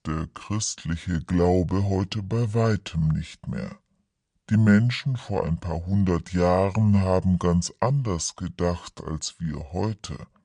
der christliche Glaube heute bei weitem nicht mehr. Die Menschen vor ein paar hundert Jahren haben ganz anders gedacht als wir heute.